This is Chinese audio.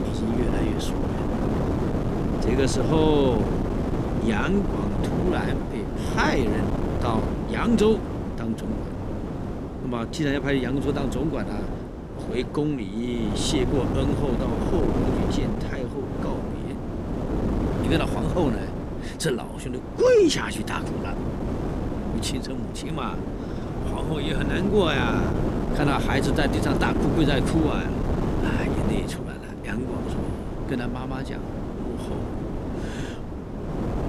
已经越来越疏远了。这个时候，杨广突然被派人到扬州当总管。那么，既然要派杨州当总管呢、啊？回宫里谢过恩后，到后宫去见太后告别。一看到皇后呢，这老兄都跪下去大哭了，就亲生母亲嘛，皇后也很难过呀。看到孩子在地上大哭，跪在哭啊呀，啊，眼泪也出来了。杨广说：“跟他妈妈讲，母后